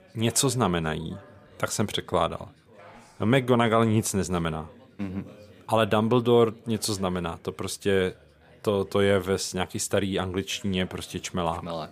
něco znamenají, tak jsem překládal. No, McGonagall nic neznamená, hmm. ale Dumbledore něco znamená. To prostě, to, to je ve nějaký starý angličtině prostě Čmela,